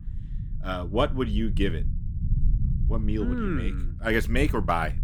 Uh, what would you give it? What meal hmm. would you make? I guess make or buy.